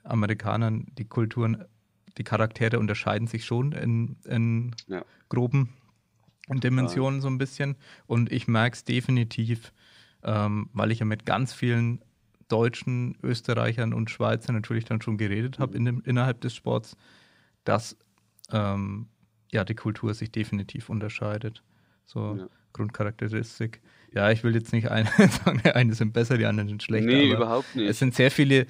Amerikanern, die Kulturen, die Charaktere unterscheiden sich schon in, in ja. groben Dimensionen so ein bisschen. Und ich merke es definitiv, ähm, weil ich ja mit ganz vielen Deutschen, Österreichern und Schweizern natürlich dann schon geredet mhm. habe in innerhalb des Sports, dass ähm, ja, die Kultur sich definitiv unterscheidet so ja. Grundcharakteristik. Ja, ich will jetzt nicht einen sagen, die einen sind besser, die anderen sind schlechter. Nee, überhaupt nicht. Es sind sehr viele